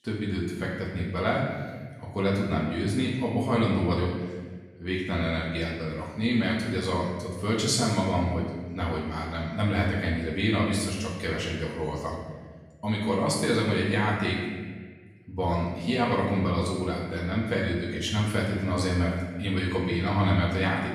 több időt fektetnék bele, akkor le tudnám győzni, abba hajlandó vagyok végtelen energiát belerakni, mert hogy ez a, tudod, fölcseszem magam, hogy nehogy már, nem, nem lehetek ennyire béna, biztos csak keveset gyakoroltam. Amikor azt érzem, hogy egy játékban hiába rakom bele az órát, de nem fejlődök, és nem feltétlenül azért, mert én vagyok a béna, hanem mert a játék